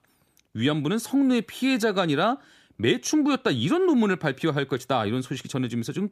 위안부는 성노예 피해자가 아니라 매충부였다 이런 논문을 발표할 것이다 이런 소식이 전해지면서 지금